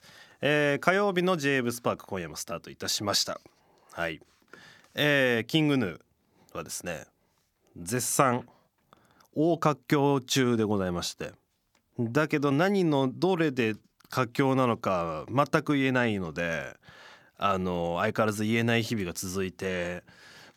、えー、火曜日の J-WAVE SPARK 今夜もスタートいたしました、はいえー、キングヌはですね絶賛大活況中でございましてだけど何のどれで活況なのか全く言えないのであの相変わらず言えない日々が続いて